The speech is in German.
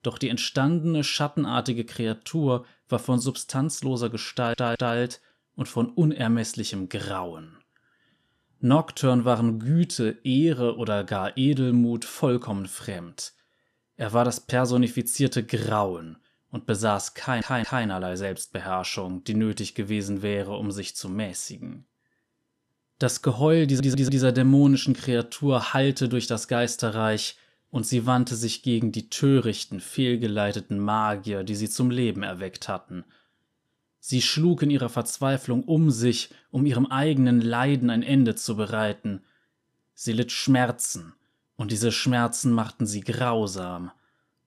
doch die entstandene schattenartige kreatur war von substanzloser gestalt und von unermesslichem grauen nocturn waren güte ehre oder gar edelmut vollkommen fremd er war das personifizierte grauen und besaß keinerlei selbstbeherrschung die nötig gewesen wäre um sich zu mäßigen das Geheul dieser dämonischen Kreatur hallte durch das Geisterreich, und sie wandte sich gegen die törichten, fehlgeleiteten Magier, die sie zum Leben erweckt hatten. Sie schlug in ihrer Verzweiflung um sich, um ihrem eigenen Leiden ein Ende zu bereiten. Sie litt Schmerzen, und diese Schmerzen machten sie grausam,